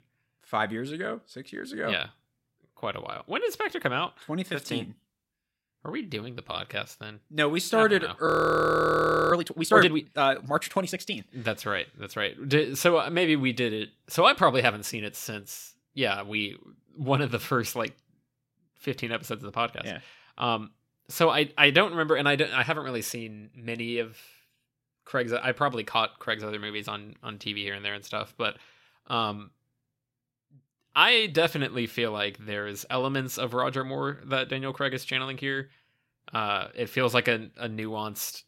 5 years ago, 6 years ago. Yeah. Quite a while. When did Spectre come out? 2015. 15 are we doing the podcast then no we started early tw- we started we... Uh, march 2016 that's right that's right so maybe we did it so i probably haven't seen it since yeah we one of the first like 15 episodes of the podcast yeah. um so i i don't remember and i don't i haven't really seen many of craig's i probably caught craig's other movies on on tv here and there and stuff but um I definitely feel like there is elements of Roger Moore that Daniel Craig is channeling here. Uh, it feels like a, a, nuanced